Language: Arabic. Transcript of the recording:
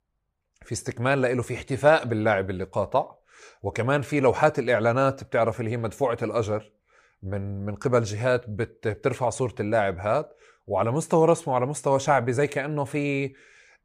في استكمال له في احتفاء باللاعب اللي قاطع وكمان في لوحات الاعلانات بتعرف اللي هي مدفوعه الاجر من من قبل جهات بترفع صوره اللاعب هاد وعلى مستوى رسمه وعلى مستوى شعبي زي كانه في